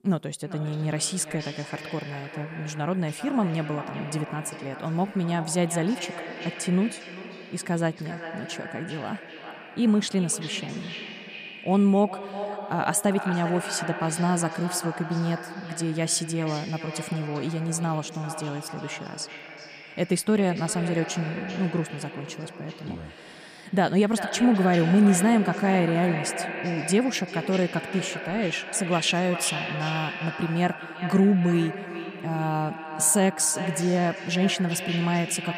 ну, то есть это не, не российская такая хардкорная, это международная фирма, мне было там 19 лет, он мог меня взять за лифчик, оттянуть и сказать мне, ну чё, как дела? И мы шли на совещание. Он мог оставить меня в офисе допоздна, закрыв свой кабинет, где я сидела напротив него, и я не знала, что он сделает в следующий раз. Эта история на самом деле очень ну, грустно закончилась, поэтому. Да. да, но я просто к чему говорю: мы не знаем, какая реальность у девушек, которые, как ты считаешь, соглашаются на, например, грубый. Э- секс, где женщина воспринимается